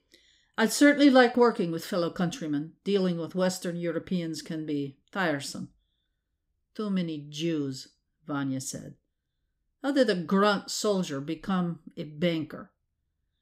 I'd certainly like working with fellow countrymen. Dealing with Western Europeans can be tiresome. Too many Jews, Vanya said. How did a grunt soldier become a banker?